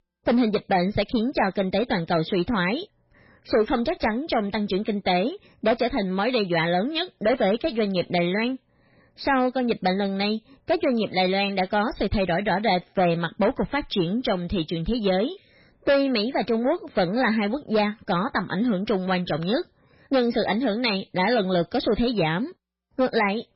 tình hình dịch bệnh sẽ khiến cho kinh tế toàn cầu suy thoái. Sự không chắc chắn trong tăng trưởng kinh tế đã trở thành mối đe dọa lớn nhất đối với các doanh nghiệp Đài Loan. Sau cơn dịch bệnh lần này, các doanh nghiệp Đài Loan đã có sự thay đổi rõ rệt về mặt bố cục phát triển trong thị trường thế giới. Tuy Mỹ và Trung Quốc vẫn là hai quốc gia có tầm ảnh hưởng chung quan trọng nhất, nhưng sự ảnh hưởng này đã lần lượt có xu thế giảm. Ngược lại,